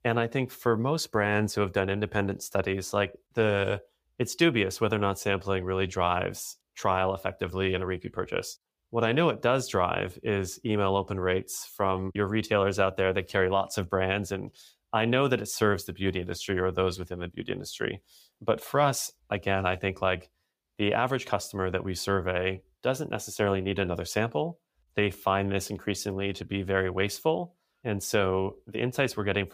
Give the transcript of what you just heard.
and i think for most brands who have done independent studies like the it's dubious whether or not sampling really drives trial effectively in a repeat purchase what i know it does drive is email open rates from your retailers out there that carry lots of brands and I know that it serves the beauty industry or those within the beauty industry but for us again I think like the average customer that we survey doesn't necessarily need another sample they find this increasingly to be very wasteful and so the insights we're getting